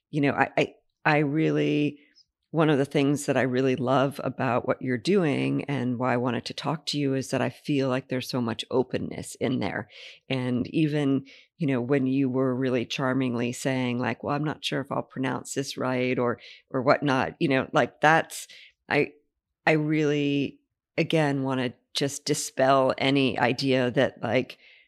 you know I, I I really one of the things that I really love about what you're doing and why I wanted to talk to you is that I feel like there's so much openness in there and even you know when you were really charmingly saying like well I'm not sure if I'll pronounce this right or or whatnot you know like that's I I really again wanted to just dispel any idea that, like,